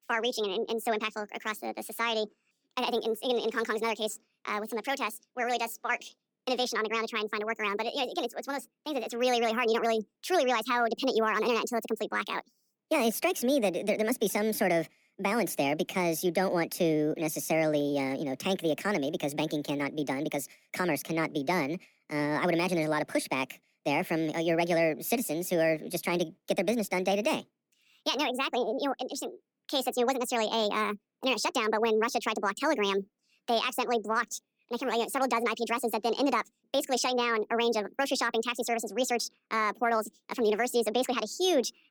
Far-reaching and, and, and so impactful across the, the society, I, I think. In, in, in Hong Kong is another case uh, with some of the protests, where it really does spark innovation on the ground to try and find a workaround. But it, you know, again, it's, it's one of those things that it's really, really hard, and you don't really truly realize how dependent you are on the internet until it's a complete blackout. Yeah, it strikes me that there, there must be some sort of. Balance there, because you don't want to necessarily, uh, you know, tank the economy because banking cannot be done because commerce cannot be done. Uh, I would imagine there's a lot of pushback there from uh, your regular citizens who are just trying to get their business done day to day. Yeah, no, exactly. You know, an interesting case that you know wasn't necessarily a uh, internet shutdown, but when Russia tried to block Telegram, they accidentally blocked. And I can't remember you know, several dozen IP addresses that then ended up basically shutting down a range of grocery shopping, taxi services, research uh, portals uh, from the universities. So basically, had a huge